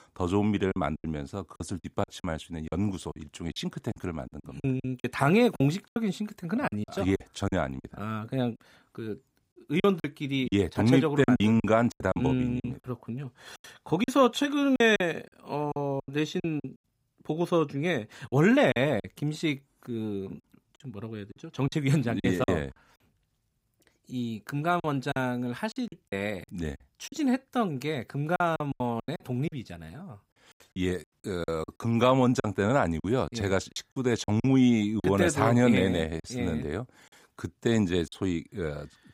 더 좋은 미래를 만들면서 그것을 뒷받침할 수 있는 연구소 일종의 싱크탱크를 만든 겁니다. 음, 당의 공식적인 싱크탱크는 아니죠? 예, 아, 전혀 아닙니다. 아 그냥 그. 의원들끼리 자체적으로 예, 자체적으로 립된 민간재단법인. 음, 그렇군요. 거기서 최근에, 어, 내신 보고서 중에, 원래 김식, 그, 지금 뭐라고 해야 되죠? 정책위원장께서, 예, 예. 이 금감원장을 하실 때, 네. 추진했던 게 금감원의 독립이잖아요. 예, 어, 금감원장 때는 아니고요. 예. 제가 19대 정무위 의원을 그때서, 4년 예, 내내 했었는데요. 예. 그때 이제 소위, 어,